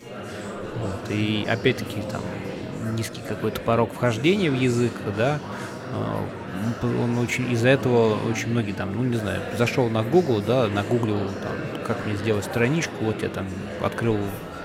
Вот, и опять-таки там низкий какой-то порог вхождения в язык, да, он очень из-за этого очень многие там, ну не знаю, зашел на Google, да, нагуглил там, как мне сделать страничку, вот я там открыл